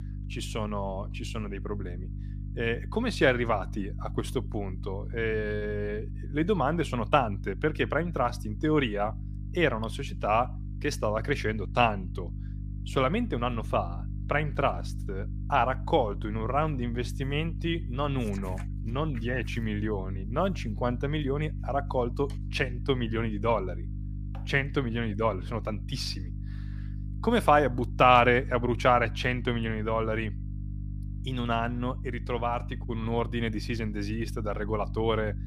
ci sono, ci sono dei problemi. Eh, come si è arrivati a questo punto? Eh, le domande sono tante perché Prime Trust in teoria era una società che stava crescendo tanto, solamente un anno fa. Prime Trust ha raccolto in un round di investimenti non 1, non 10 milioni, non 50 milioni, ha raccolto 100 milioni di dollari. 100 milioni di dollari sono tantissimi. Come fai a buttare e a bruciare 100 milioni di dollari in un anno e ritrovarti con un ordine di seas and desist dal regolatore